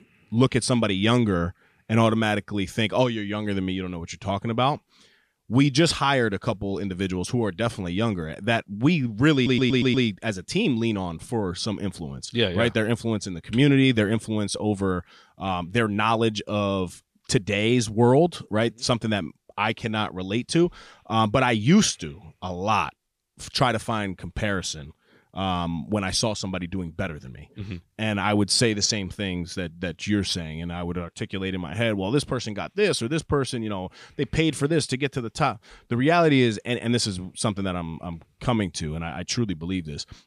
look at somebody younger and automatically think, "Oh, you're younger than me, you don't know what you're talking about." We just hired a couple individuals who are definitely younger that we really, as a team, lean on for some influence. Yeah. Right. Yeah. Their influence in the community, their influence over um, their knowledge of today's world, right? Something that I cannot relate to. Um, but I used to a lot try to find comparison um when I saw somebody doing better than me. Mm-hmm. And I would say the same things that that you're saying and I would articulate in my head, well, this person got this or this person, you know, they paid for this to get to the top. The reality is, and, and this is something that I'm I'm coming to and I, I truly believe this.